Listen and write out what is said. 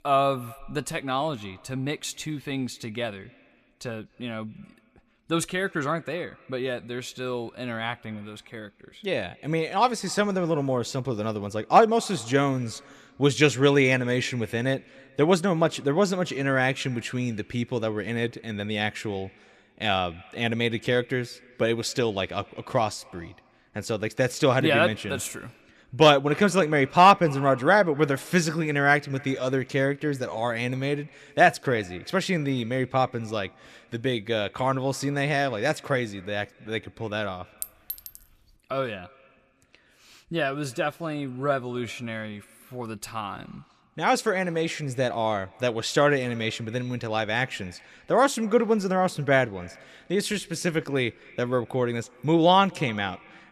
of the technology to mix two things together. To you know, those characters aren't there, but yet they're still interacting with those characters. Yeah, I mean, obviously some of them are a little more simple than other ones. Like Moses Jones was just really animation within it. There was no much. There wasn't much interaction between the people that were in it and then the actual uh, animated characters. But it was still like a, a crossbreed, and so like that still had to yeah, be that, mentioned. That's true. But when it comes to like Mary Poppins and Roger Rabbit, where they're physically interacting with the other characters that are animated, that's crazy. Especially in the Mary Poppins, like the big uh, carnival scene they have, like that's crazy. They act, they could pull that off. Oh yeah, yeah. It was definitely revolutionary for the time. Now, as for animations that are that were started animation but then went to live actions, there are some good ones and there are some bad ones. The issue specifically that we're recording this, Mulan came out